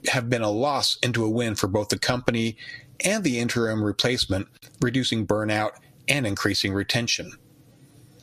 have been a loss into a win for both the company and the interim replacement, reducing burnout. And increasing retention.